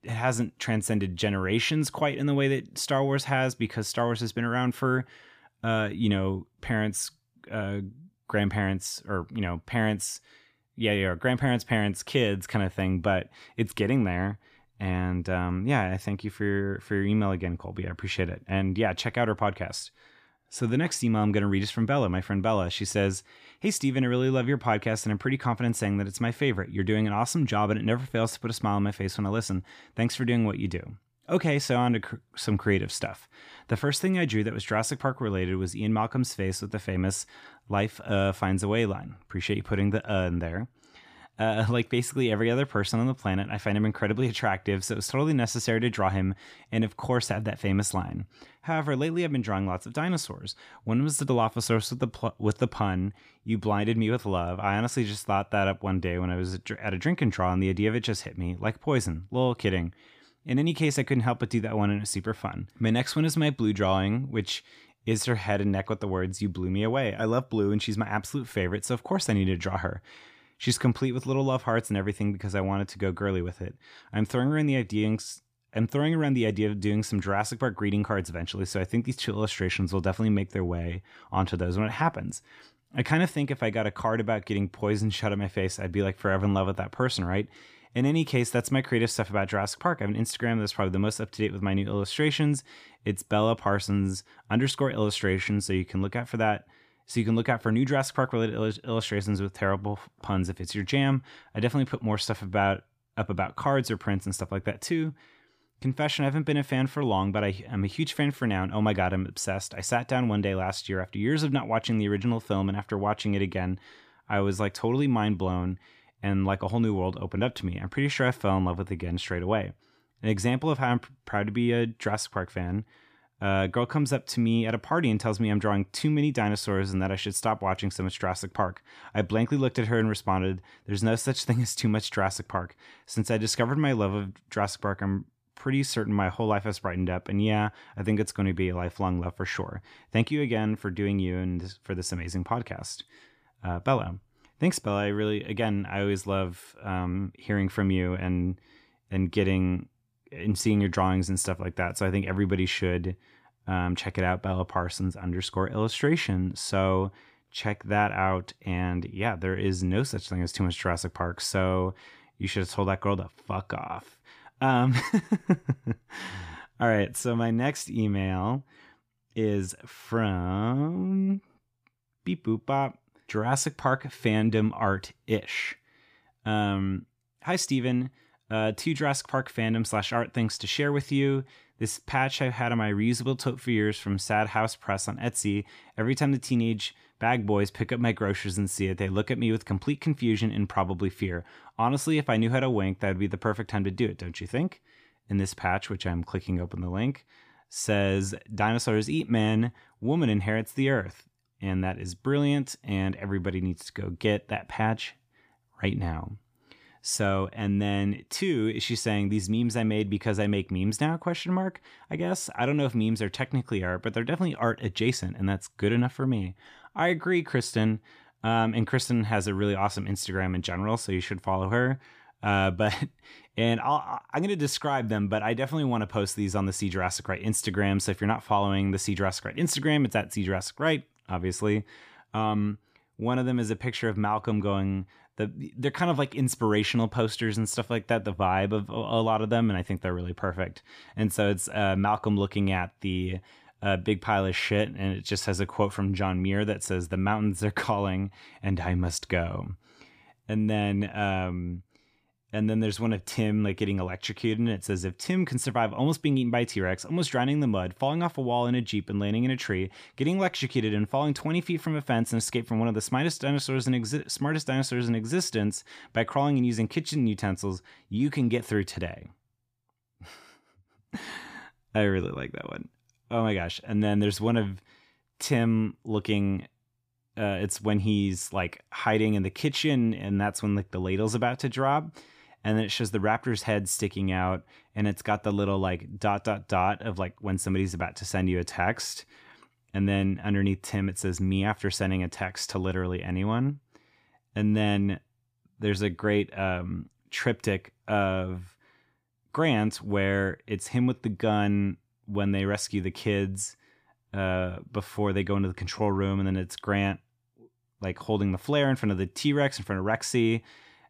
it hasn't transcended generations quite in the way that star wars has because star wars has been around for uh, you know, parents, uh, grandparents or you know, parents, yeah, yeah, or grandparents, parents, kids, kind of thing, but it's getting there. And um, yeah, I thank you for your for your email again, Colby. I appreciate it. And yeah, check out our podcast. So the next email I'm gonna read is from Bella, my friend Bella. She says, Hey Steven, I really love your podcast and I'm pretty confident saying that it's my favorite. You're doing an awesome job and it never fails to put a smile on my face when I listen. Thanks for doing what you do. Okay, so on to cr- some creative stuff. The first thing I drew that was Jurassic Park related was Ian Malcolm's face with the famous life uh, finds a way line. Appreciate you putting the uh in there. Uh, like basically every other person on the planet, I find him incredibly attractive, so it was totally necessary to draw him, and of course, add that famous line. However, lately I've been drawing lots of dinosaurs. One was the Dilophosaurus with the pl- with the pun, You blinded me with love. I honestly just thought that up one day when I was at a drink and draw, and the idea of it just hit me like poison. Little kidding in any case i couldn't help but do that one and it was super fun my next one is my blue drawing which is her head and neck with the words you blew me away i love blue and she's my absolute favorite so of course i need to draw her she's complete with little love hearts and everything because i wanted to go girly with it i'm throwing around the idea, I'm throwing around the idea of doing some Jurassic park greeting cards eventually so i think these two illustrations will definitely make their way onto those when it happens i kind of think if i got a card about getting poison shot in my face i'd be like forever in love with that person right in any case, that's my creative stuff about Jurassic Park. I have an Instagram that's probably the most up to date with my new illustrations. It's Bella Parsons underscore Illustrations, so you can look out for that. So you can look out for new Jurassic Park related illustrations with terrible puns if it's your jam. I definitely put more stuff about up about cards or prints and stuff like that too. Confession: I haven't been a fan for long, but I am a huge fan for now. And oh my god, I'm obsessed. I sat down one day last year after years of not watching the original film, and after watching it again, I was like totally mind blown. And like a whole new world opened up to me. I'm pretty sure I fell in love with it again straight away. An example of how I'm proud to be a Jurassic Park fan. A girl comes up to me at a party and tells me I'm drawing too many dinosaurs and that I should stop watching so much Jurassic Park. I blankly looked at her and responded, "There's no such thing as too much Jurassic Park." Since I discovered my love of Jurassic Park, I'm pretty certain my whole life has brightened up. And yeah, I think it's going to be a lifelong love for sure. Thank you again for doing you and for this amazing podcast, uh, Bella. Thanks, Bella. I really, again, I always love um, hearing from you and and getting and seeing your drawings and stuff like that. So I think everybody should um, check it out, Bella Parsons underscore illustration. So check that out. And yeah, there is no such thing as too much Jurassic Park. So you should have told that girl to fuck off. Um, all right. So my next email is from Beep, boop, Bop. Jurassic Park fandom art-ish. Um, hi, Steven. Uh, two Jurassic Park fandom slash art, things to share with you. This patch I've had on my reusable tote for years from Sad House Press on Etsy. Every time the teenage bag boys pick up my groceries and see it, they look at me with complete confusion and probably fear. Honestly, if I knew how to wink, that would be the perfect time to do it, don't you think? In this patch, which I'm clicking open the link, says dinosaurs eat men, woman inherits the earth and that is brilliant and everybody needs to go get that patch right now so and then two she's saying these memes i made because i make memes now question mark i guess i don't know if memes are technically art but they're definitely art adjacent and that's good enough for me i agree kristen um, and kristen has a really awesome instagram in general so you should follow her uh, but and i i'm going to describe them but i definitely want to post these on the c jurassic right instagram so if you're not following the c jurassic right instagram it's at c jurassic right Obviously, um, one of them is a picture of Malcolm going the, they're kind of like inspirational posters and stuff like that, the vibe of a, a lot of them. And I think they're really perfect. And so it's uh, Malcolm looking at the uh, big pile of shit. And it just has a quote from John Muir that says the mountains are calling and I must go. And then, um. And then there's one of Tim like getting electrocuted, and it says, "If Tim can survive almost being eaten by a T-Rex, almost drowning in the mud, falling off a wall in a jeep, and landing in a tree, getting electrocuted, and falling 20 feet from a fence, and escape from one of the smartest dinosaurs in, exi- smartest dinosaurs in existence by crawling and using kitchen utensils, you can get through today." I really like that one. Oh my gosh! And then there's one of Tim looking. Uh, it's when he's like hiding in the kitchen, and that's when like the ladle's about to drop. And then it shows the raptor's head sticking out, and it's got the little like dot dot dot of like when somebody's about to send you a text. And then underneath Tim, it says "me after sending a text to literally anyone." And then there's a great um, triptych of Grant, where it's him with the gun when they rescue the kids uh, before they go into the control room, and then it's Grant like holding the flare in front of the T Rex in front of Rexy